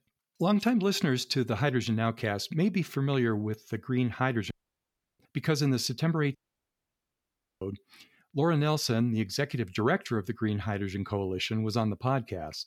longtime listeners to the hydrogen nowcast may be familiar with the green hydrogen because in the september 18, episode, laura nelson, the executive director of the green hydrogen coalition, was on the podcast.